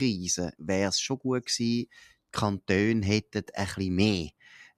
wäre es schon gut gewesen, die Kantone hätten ein bisschen mehr,